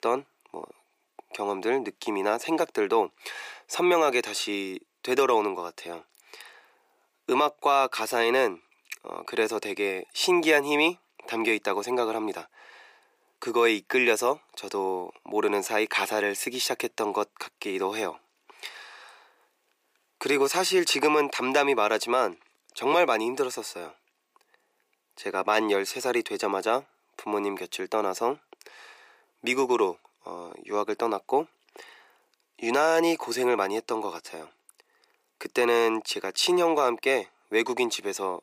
뭐 경험들, 느낌이나 생각들도 선명하게 다시 되돌아오는 것 같아요. 음악과 가사에는 어, 그래서 되게 신기한 힘이 담겨있다고 생각을 합니다. 그거에 이끌려서 저도 모르는 사이 가사를 쓰기 시작했던 것 같기도 해요. 그리고 사실 지금은 담담히 말하지만 정말 많이 힘들었었어요. 제가 만 13살이 되자마자 부모님 곁을 떠나서 미국으로 유학을 떠났고 유난히 고생을 많이 했던 것 같아요. 그때는 제가 친형과 함께 외국인 집에서